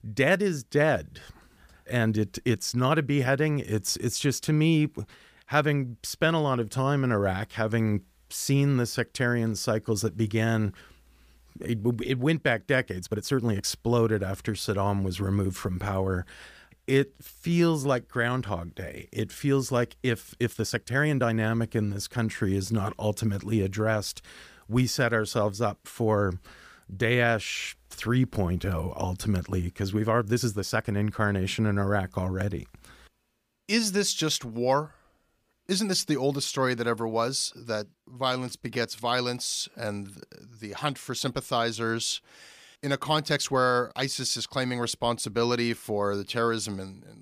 dead is dead and it it's not a beheading it's it's just to me having spent a lot of time in iraq having seen the sectarian cycles that began it, it went back decades but it certainly exploded after saddam was removed from power it feels like Groundhog Day. It feels like if if the sectarian dynamic in this country is not ultimately addressed, we set ourselves up for Daesh 3.0 ultimately, because we've already, this is the second incarnation in Iraq already. Is this just war? Isn't this the oldest story that ever was? That violence begets violence and the hunt for sympathizers. In a context where ISIS is claiming responsibility for the terrorism in, in